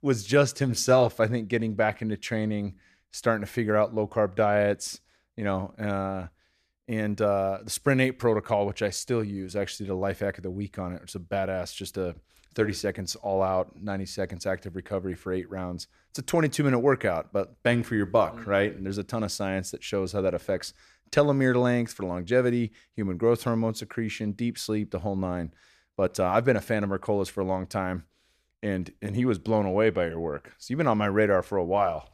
was just himself I think getting back into training starting to figure out low-carb diets you know uh and uh the sprint eight protocol which I still use I actually the life hack of the week on it it's a badass just a 30 seconds, all out 90 seconds, active recovery for eight rounds. It's a 22 minute workout, but bang for your buck. Right. And there's a ton of science that shows how that affects telomere length for longevity, human growth, hormone secretion, deep sleep, the whole nine. But uh, I've been a fan of Mercola's for a long time and, and he was blown away by your work. So you've been on my radar for a while.